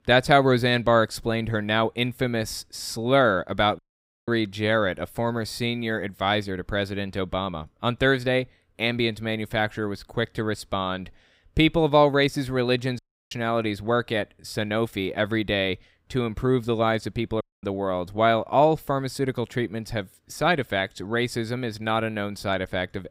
That's how Roseanne Barr explained her now infamous slur about Valerie Jarrett, a former senior advisor to President Obama. On Thursday, ambient manufacturer was quick to respond. People of all races, religions, nationalities work at Sanofi every day to improve the lives of people around the world. While all pharmaceutical treatments have side effects, racism is not a known side effect of